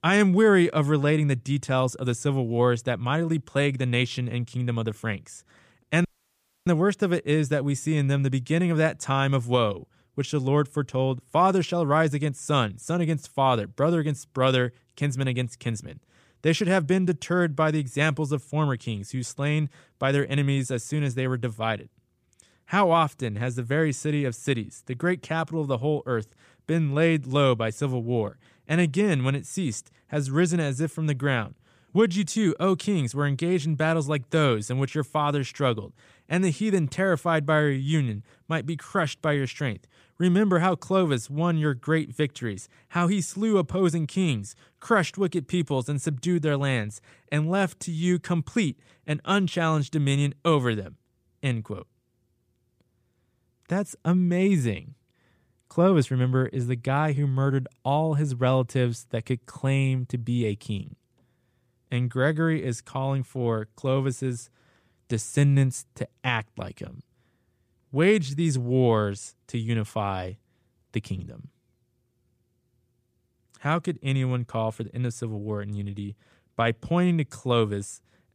I am weary of relating the details of the civil wars that mightily plagued the nation and kingdom of the Franks. And the worst of it is that we see in them the beginning of that time of woe. Which the Lord foretold, Father shall rise against son, son against father, brother against brother, kinsman against kinsman. They should have been deterred by the examples of former kings who slain by their enemies as soon as they were divided. How often has the very city of cities, the great capital of the whole earth, been laid low by civil war, and again when it ceased, has risen as if from the ground? Would you too, O kings, were engaged in battles like those in which your fathers struggled, and the heathen terrified by your union, might be crushed by your strength? Remember how Clovis won your great victories, how he slew opposing kings, crushed wicked peoples, and subdued their lands, and left to you complete and unchallenged dominion over them. End quote. That's amazing. Clovis, remember, is the guy who murdered all his relatives that could claim to be a king. And Gregory is calling for Clovis's descendants to act like him. Wage these wars to unify the kingdom. How could anyone call for the end of civil war and unity by pointing to Clovis